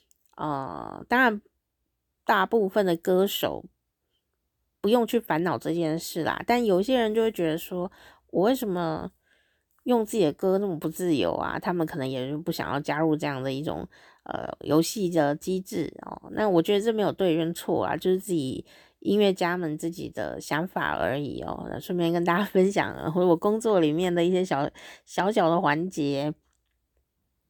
呃，当然大部分的歌手不用去烦恼这件事啦。但有些人就会觉得说，我为什么用自己的歌那么不自由啊？他们可能也是不想要加入这样的一种。呃，游戏的机制哦，那我觉得这没有对与错啊，就是自己音乐家们自己的想法而已哦。那顺便跟大家分享，了，我工作里面的一些小小小的环节